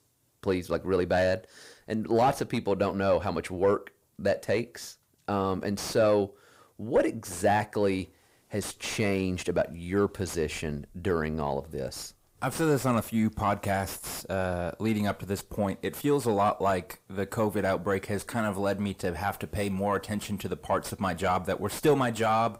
please, like really bad. And lots of people don't know how much work that takes. Um, and so, what exactly has changed about your position during all of this? I've said this on a few podcasts uh, leading up to this point. It feels a lot like the COVID outbreak has kind of led me to have to pay more attention to the parts of my job that were still my job